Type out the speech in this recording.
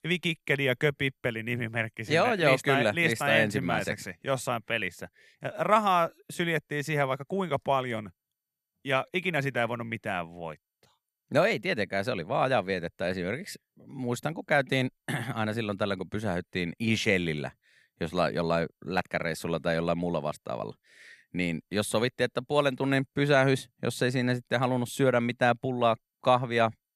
Wikikkeli ja köpippeli nimimerkki sinne joo, joo, listan ensimmäiseksi, ensimmäiseksi jossain pelissä. Ja rahaa syljettiin siihen vaikka kuinka paljon, ja ikinä sitä ei voinut mitään voittaa. No ei tietenkään, se oli vaan ajanvietettä. Esimerkiksi muistan, kun käytiin aina silloin tällä, kun pysähdyttiin Ixellillä, jollain lätkäreissulla tai jollain muulla vastaavalla. Niin jos sovittiin, että puolen tunnin pysähdys, jos ei siinä sitten halunnut syödä mitään pullaa, kahvia,